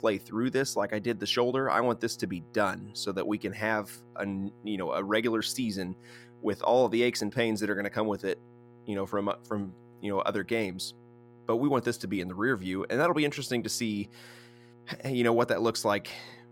through this like I did the shoulder. I want this to be done so that we can have a you know a regular season with all of the aches and pains that are going to come with it. You know from from you know other games, but we want this to be in the rear view, and that'll be interesting to see. You know what that looks like